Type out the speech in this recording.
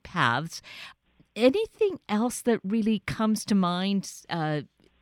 paths. Anything else that really comes to mind uh,